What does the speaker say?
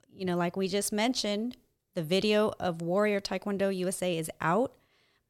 you know, like we just mentioned, the video of Warrior Taekwondo USA is out,